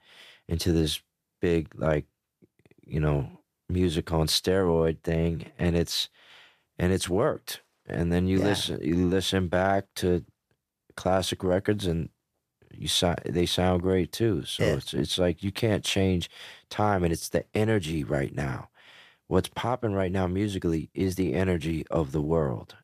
into this big like, you know, music on steroid thing. And it's and it's worked. And then you yeah. listen, you listen back to classic records, and you they sound great too. So yeah. it's, it's like you can't change time, and it's the energy right now what's popping right now musically is the energy of the world